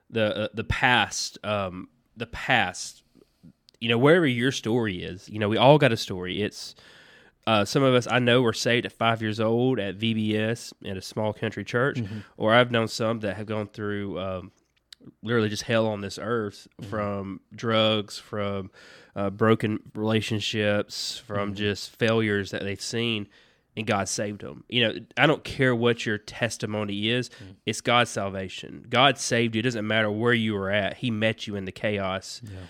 the past, um, the past. You know, wherever your story is. You know, we all got a story. It's. Uh, some of us I know were saved at five years old at VBS in a small country church, mm-hmm. or I've known some that have gone through um, literally just hell on this earth mm-hmm. from drugs, from uh, broken relationships, from mm-hmm. just failures that they've seen, and God saved them. You know, I don't care what your testimony is, mm-hmm. it's God's salvation. God saved you. It doesn't matter where you were at, He met you in the chaos. Yeah.